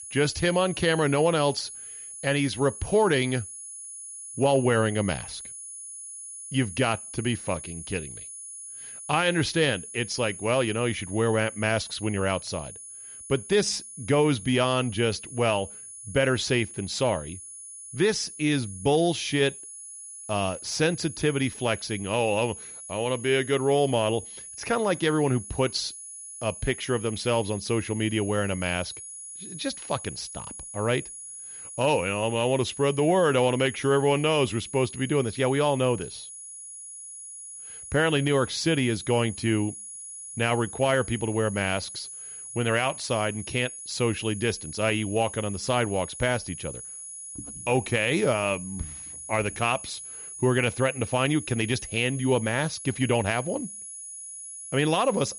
Just him on camera, no one else, and he's reporting. While wearing a mask, you've got to be fucking kidding me. I understand it's like, well, you know, you should wear masks when you're outside. But this goes beyond just, well, better safe than sorry. This is bullshit, uh, sensitivity flexing. Oh, I want to be a good role model. It's kind of like everyone who puts a picture of themselves on social media wearing a mask. Just fucking stop, all right? Oh, you know, I want to spread the word. I want to make sure everyone knows we're supposed to be doing this. Yeah, we all know this. Apparently, New York City is going to now require people to wear masks when they're outside and can't socially distance, i.e., walking on the sidewalks past each other. Okay, um, are the cops who are going to threaten to find you? Can they just hand you a mask if you don't have one? I mean, a lot of us.